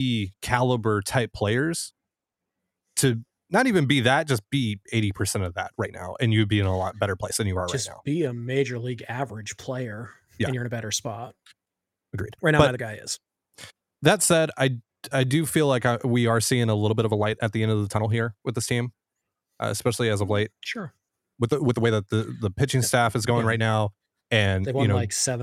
caliber type players to. Not even be that, just be eighty percent of that right now, and you'd be in a lot better place than you are just right now. Just be a major league average player, yeah. and you're in a better spot. Agreed. Right now, but neither guy is. That said, i I do feel like I, we are seeing a little bit of a light at the end of the tunnel here with this team, uh, especially as of late. Sure. With the with the way that the the pitching staff is going yeah. right now, and they won you know, like